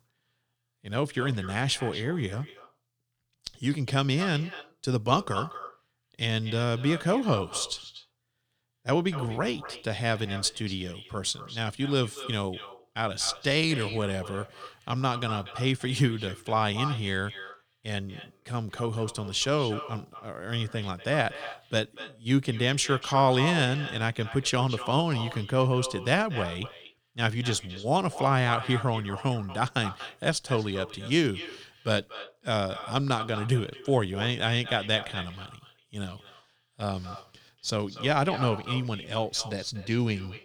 You know, if you're in the Nashville area, you can come in to the bunker, and uh, be a co-host. That would be great to have an in-studio person. Now, if you live, you know, out of state or whatever, I'm not gonna pay for you to fly in here, and come co-host on the show or anything like that. But you can damn sure call in, and I can put you on the phone, and you can co-host it that way. Now, if you just want to fly out here on your own dime, that's totally up to you, but. Uh, I'm not gonna do it for you. I ain't, I ain't got that kind of money, you know. Um, so yeah, I don't know of anyone else that's doing